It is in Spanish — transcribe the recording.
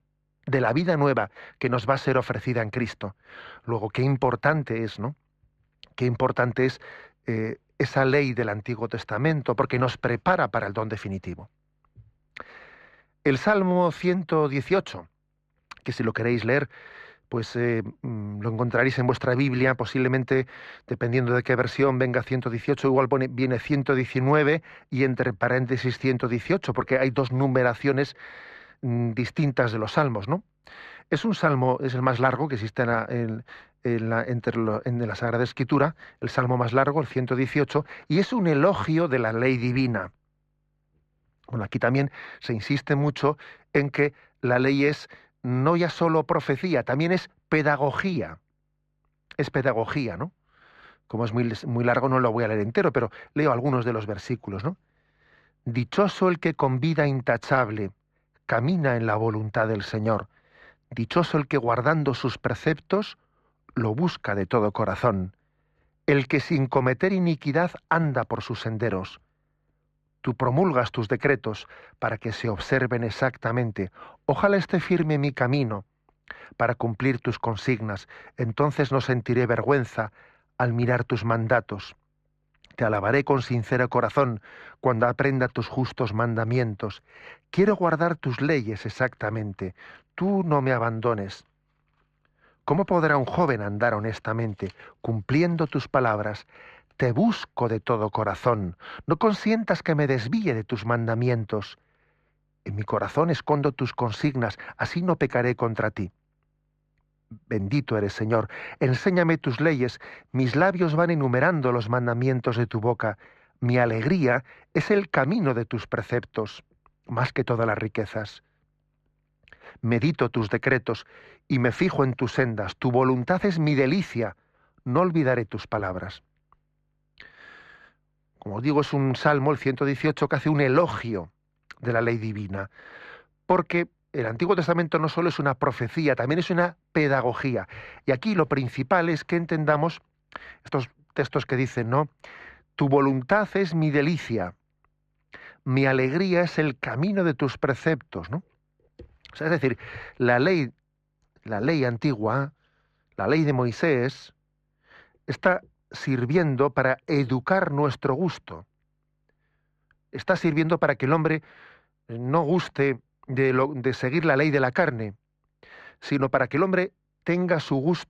de la vida nueva que nos va a ser ofrecida en Cristo. Luego, qué importante es, ¿no? Qué importante es eh, esa ley del Antiguo Testamento porque nos prepara para el don definitivo. El Salmo 118, que si lo queréis leer pues eh, lo encontraréis en vuestra Biblia, posiblemente, dependiendo de qué versión venga 118, igual pone, viene 119 y entre paréntesis 118, porque hay dos numeraciones mmm, distintas de los salmos, ¿no? Es un salmo, es el más largo que existe en la, en, la, en, la, en la Sagrada Escritura, el salmo más largo, el 118, y es un elogio de la ley divina. Bueno, aquí también se insiste mucho en que la ley es, no ya solo profecía, también es pedagogía. Es pedagogía, ¿no? Como es muy, muy largo, no lo voy a leer entero, pero leo algunos de los versículos, ¿no? Dichoso el que con vida intachable camina en la voluntad del Señor. Dichoso el que guardando sus preceptos, lo busca de todo corazón. El que sin cometer iniquidad anda por sus senderos. Tú promulgas tus decretos para que se observen exactamente. Ojalá esté firme mi camino para cumplir tus consignas. Entonces no sentiré vergüenza al mirar tus mandatos. Te alabaré con sincero corazón cuando aprenda tus justos mandamientos. Quiero guardar tus leyes exactamente. Tú no me abandones. ¿Cómo podrá un joven andar honestamente cumpliendo tus palabras? Te busco de todo corazón, no consientas que me desvíe de tus mandamientos. En mi corazón escondo tus consignas, así no pecaré contra ti. Bendito eres Señor, enséñame tus leyes, mis labios van enumerando los mandamientos de tu boca, mi alegría es el camino de tus preceptos, más que todas las riquezas. Medito tus decretos y me fijo en tus sendas, tu voluntad es mi delicia, no olvidaré tus palabras. Como digo, es un salmo, el 118, que hace un elogio de la ley divina, porque el Antiguo Testamento no solo es una profecía, también es una pedagogía. Y aquí lo principal es que entendamos estos textos que dicen, ¿no? Tu voluntad es mi delicia, mi alegría es el camino de tus preceptos, ¿no? O sea, es decir, la ley, la ley antigua, la ley de Moisés, está sirviendo para educar nuestro gusto. Está sirviendo para que el hombre no guste de, lo, de seguir la ley de la carne, sino para que el hombre tenga su